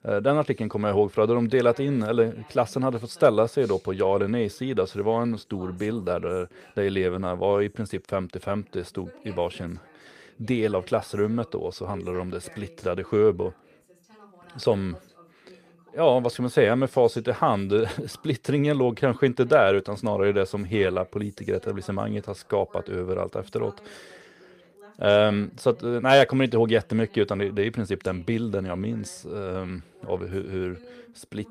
Den artikeln kommer jag ihåg, för hade de delat in eller klassen hade fått ställa sig då på ja eller nej-sida, så det var en stor bild där, där eleverna var i princip 50-50, stod i varsin del av klassrummet då. så handlade det om det splittrade sjöbo, som... Ja, vad ska man säga med facit i hand? Splittringen låg kanske inte där, utan snarare det som hela politiker har skapat överallt efteråt. Um, så att, nej, jag kommer inte ihåg jättemycket, utan det, det är i princip den bilden jag minns um, av hur, hur